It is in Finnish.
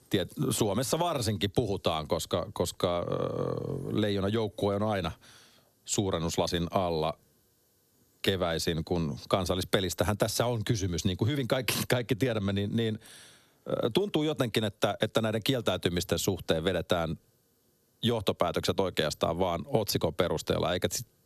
tiet- Suomessa varsinkin puhutaan, koska, koska leijona joukkue on aina suurennuslasin alla keväisin, kun kansallispelistähän tässä on kysymys, niin kuin hyvin kaikki, kaikki tiedämme, niin, niin tuntuu jotenkin, että, että näiden kieltäytymisten suhteen vedetään johtopäätökset oikeastaan vaan otsikon perusteella, eikä